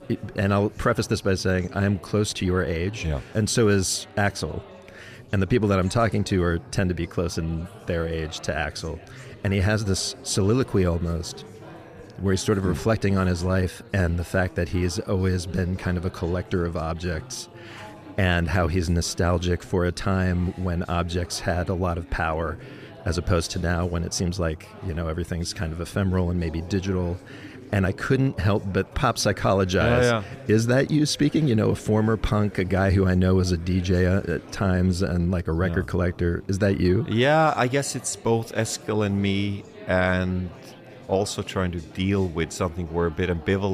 It. And I'll preface this by saying, I'm close to your age. Yeah. And so is Axel and the people that i'm talking to are tend to be close in their age to axel and he has this soliloquy almost where he's sort of mm-hmm. reflecting on his life and the fact that he has always been kind of a collector of objects and how he's nostalgic for a time when objects had a lot of power as opposed to now when it seems like, you know, everything's kind of ephemeral and maybe digital and I couldn't help but pop psychologize. Yeah, yeah. Is that you speaking, you know, a former punk, a guy who I know is a DJ at times and like a record yeah. collector. Is that you? Yeah, I guess it's both Eskil and me and also trying to deal with something we're a bit